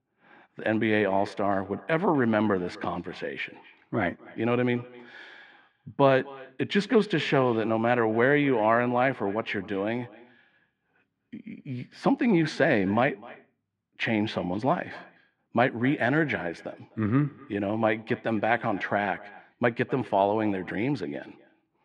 the NBA All-Star, would ever remember this conversation. Right. You know what I mean? But it just goes to show that no matter where you are in life or what you're doing, y- y- something you say might change someone's life, might re-energize them, mm-hmm. you know, might get them back on track might get them following their dreams again